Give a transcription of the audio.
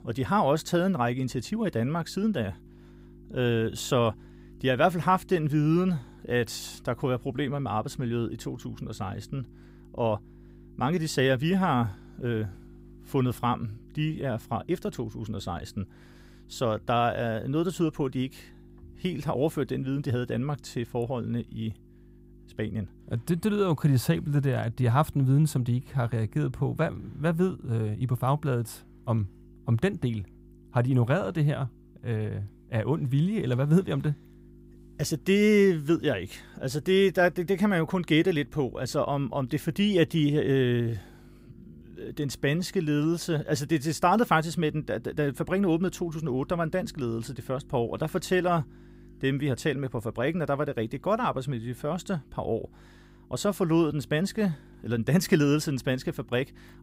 Og de har også taget en række initiativer i Danmark siden da. Så de har i hvert fald haft den viden, at der kunne være problemer med arbejdsmiljøet i 2016. Og mange af de sager, vi har fundet frem, de er fra efter 2016. Så der er noget, der tyder på, at de ikke helt har overført den viden, de havde i Danmark til forholdene i Spanien. Det, det lyder jo kritisabelt, det der, at de har haft en viden, som de ikke har reageret på. Hvad, hvad ved I på fagbladet om? Om den del, har de ignoreret det her øh, af ond vilje, eller hvad ved vi om det? Altså, det ved jeg ikke. Altså, det, der, det, det kan man jo kun gætte lidt på. Altså, om, om det er fordi, at de, øh, den spanske ledelse... Altså, det, det startede faktisk med, den, da, da fabrikken åbnede i 2008, der var en dansk ledelse de første par år. Og der fortæller dem, vi har talt med på fabrikken, at der var det rigtig godt arbejdsmiljø de første par år. Og så forlod den spanske eller den danske ledelse, den spanske fabrik,